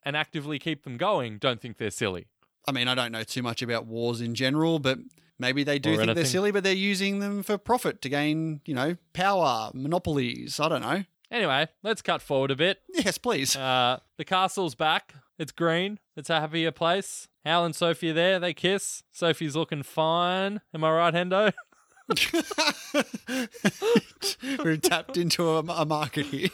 and actively keep them going don't think they're silly. I mean, I don't know too much about wars in general, but maybe they do or think anything. they're silly, but they're using them for profit to gain, you know, power, monopolies, I don't know. Anyway, let's cut forward a bit. Yes, please. Uh, the castle's back. It's green. It's a happier place. Hal and Sophie are there. They kiss. Sophie's looking fine. Am I right, Hendo? We're tapped into a, a market here.